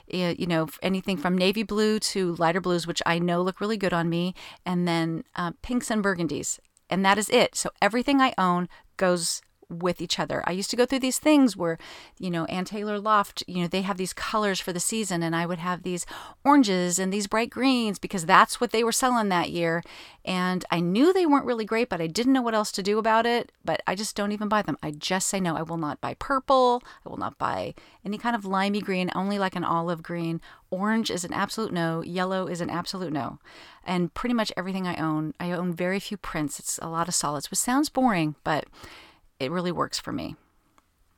you know, anything from navy blue to lighter blues, which I know look really good on me, and then uh, pinks and burgundies. And that is it. So everything I own goes. With each other. I used to go through these things where, you know, Ann Taylor Loft, you know, they have these colors for the season, and I would have these oranges and these bright greens because that's what they were selling that year. And I knew they weren't really great, but I didn't know what else to do about it. But I just don't even buy them. I just say no. I will not buy purple. I will not buy any kind of limey green, only like an olive green. Orange is an absolute no. Yellow is an absolute no. And pretty much everything I own, I own very few prints. It's a lot of solids, which sounds boring, but. It really works for me,